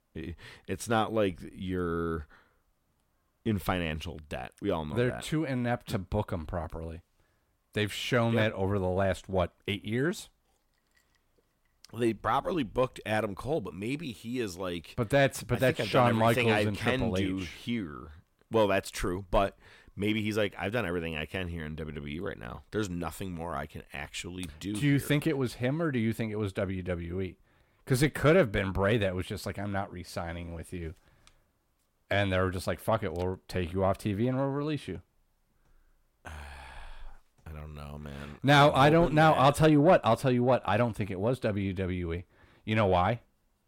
It's not like you're in financial debt. We all know they're that. too inept to book them properly. They've shown yep. that over the last what eight years. Well, they properly booked Adam Cole, but maybe he is like. But that's but I that's, think that's Sean done Michaels I in I can H. do here. Well, that's true, but maybe he's like i've done everything i can here in wwe right now there's nothing more i can actually do do you here. think it was him or do you think it was wwe because it could have been bray that was just like i'm not re-signing with you and they're just like fuck it we'll take you off tv and we'll release you uh, i don't know man now i don't that. now i'll tell you what i'll tell you what i don't think it was wwe you know why